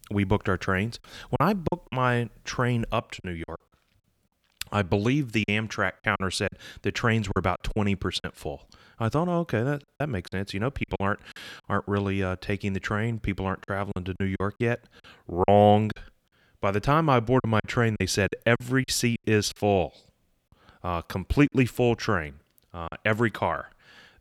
We booked our trains. When I booked my train up to New York, I believe the Amtrak counter said the trains were about twenty percent full. I thought, oh, okay, that, that makes sense. You know, people aren't aren't really uh, taking the train. People aren't traveling to New York yet. Wrong. By the time I boarded my train, they said every seat is full, uh, completely full train. Uh, every car.